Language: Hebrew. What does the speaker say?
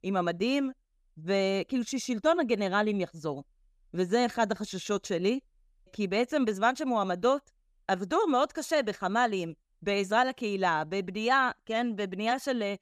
עם המדים, וכאילו ששלטון הגנרלים יחזור. וזה אחד החששות שלי, כי בעצם בזמן שמועמדות עבדו מאוד קשה בחמ"לים, בעזרה לקהילה, בבנייה, כן, בבנייה של